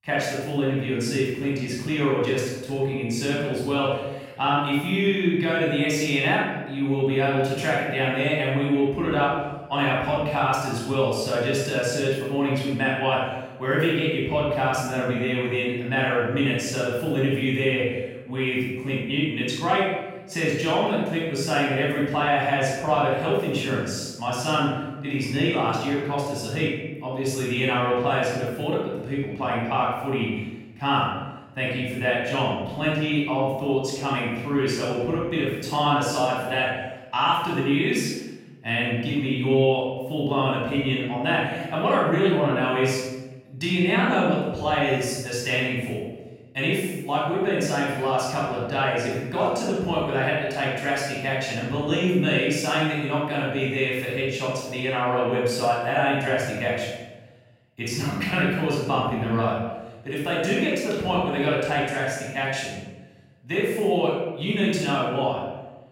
catch the full interview and see if Clint is clear or just talking in circles?" Well, um, if you go to the Sen app, you will be able to track it down there, and we will put it up on our podcast as well so just uh, search for mornings with matt white wherever you get your podcast and that'll be there within a matter of minutes so the full interview there with clint newton it's great says john that clint was saying that every player has private health insurance my son did his knee last year it cost us a heap obviously the nrl players can afford it but the people playing park footy can't thank you for that john plenty of thoughts coming through so we'll put a bit of time aside for that after the news and give me your full blown opinion on that. And what I really want to know is do you now know what the players are standing for? And if, like we've been saying for the last couple of days, if it got to the point where they had to take drastic action, and believe me, saying that you're not going to be there for headshots for the NRL website, that ain't drastic action. It's not going to cause a bump in the road. But if they do get to the point where they've got to take drastic action, therefore you need to know why.